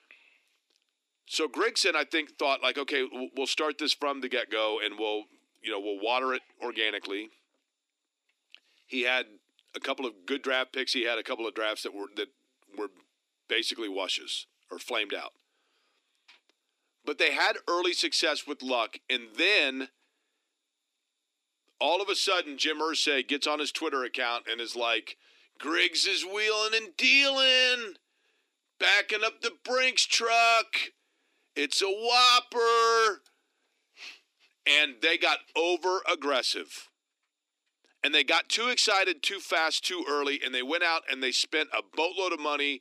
So Grigson, I think, thought like, okay, we'll start this from the get go, and we'll you know we'll water it organically. He had. A couple of good draft picks. He had a couple of drafts that were that were basically washes or flamed out. But they had early success with Luck, and then all of a sudden, Jim Irsay gets on his Twitter account and is like, "Griggs is wheeling and dealing, backing up the Brinks truck. It's a whopper," and they got over aggressive. And they got too excited, too fast, too early, and they went out and they spent a boatload of money